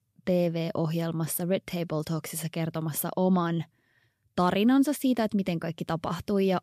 TV-ohjelmassa Red Table Talksissa kertomassa oman tarinansa siitä, että miten kaikki tapahtui ja